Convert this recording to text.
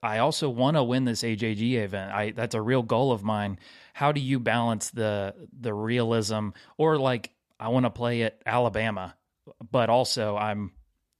I also want to win this AJG event. I that's a real goal of mine. How do you balance the the realism or like I want to play at Alabama, but also I'm